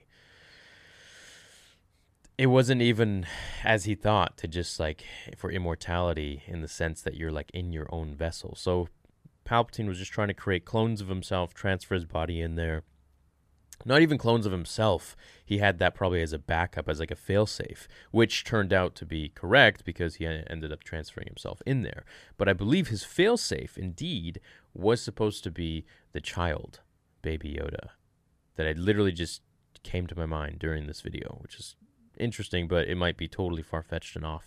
It wasn't even, as he thought, to just like for immortality in the sense that you're like in your own vessel. So. Palpatine was just trying to create clones of himself, transfer his body in there. Not even clones of himself. He had that probably as a backup, as like a failsafe, which turned out to be correct because he ended up transferring himself in there. But I believe his failsafe indeed was supposed to be the child, Baby Yoda, that I literally just came to my mind during this video, which is interesting, but it might be totally far fetched and off